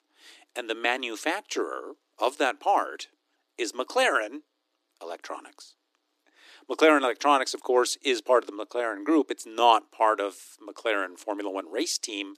and the manufacturer of that part is mclaren electronics mclaren electronics of course is part of the mclaren group it's not part of mclaren formula 1 race team